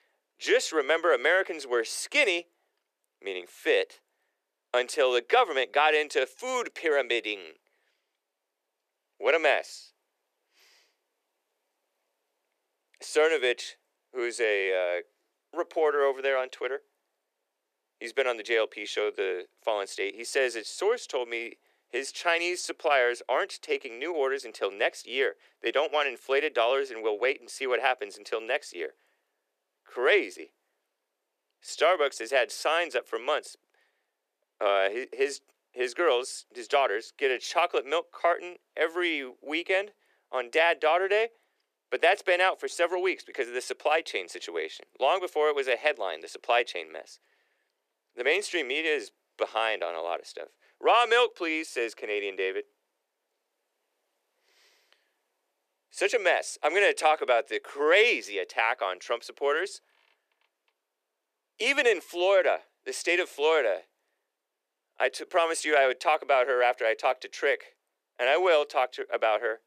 Just remember Americans were skinny, meaning fit, until the government got into food pyramiding. What a mess. Cernovich, who is a uh, Reporter over there on Twitter. He's been on the JLP show, The Fallen State. He says a source told me his Chinese suppliers aren't taking new orders until next year. They don't want inflated dollars, and we'll wait and see what happens until next year. Crazy. Starbucks has had signs up for months. Uh, his his girls, his daughters, get a chocolate milk carton every weekend on Dad Daughter Day. But that's been out for several weeks because of the supply chain situation. Long before it was a headline, the supply chain mess. The mainstream media is behind on a lot of stuff. Raw milk, please, says Canadian David. Such a mess. I'm going to talk about the crazy attack on Trump supporters. Even in Florida, the state of Florida, I t- promised you I would talk about her after I talked to Trick, and I will talk to her about her.